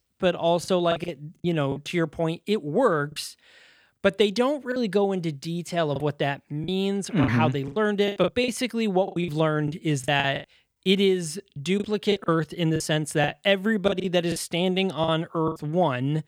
but also like it, you know, to your point, it works, but they don't really go into detail of what that means or mm-hmm. how they learned it. But basically what we've learned is that. It is duplicate Earth in the sense that everybody that is standing on Earth one